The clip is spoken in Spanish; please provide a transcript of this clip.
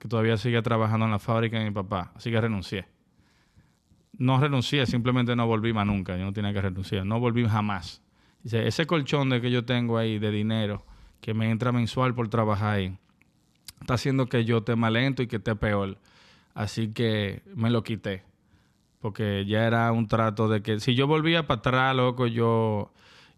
todavía seguía trabajando en la fábrica de mi papá, así que renuncié, no renuncié, simplemente no volví más nunca, yo no tenía que renunciar, no volví jamás. Ese colchón de que yo tengo ahí de dinero que me entra mensual por trabajar ahí, está haciendo que yo esté lento y que esté peor. Así que me lo quité. Porque ya era un trato de que si yo volvía para atrás, loco, yo